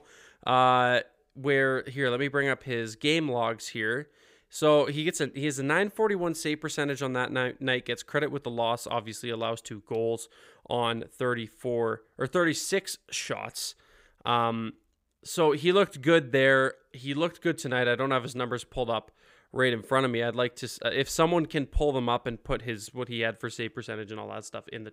where here let me bring up his game logs here so he gets a he has a 941 save percentage on that night night gets credit with the loss obviously allows two goals on 34 or 36 shots um so he looked good there he looked good tonight i don't have his numbers pulled up right in front of me i'd like to uh, if someone can pull them up and put his what he had for save percentage and all that stuff in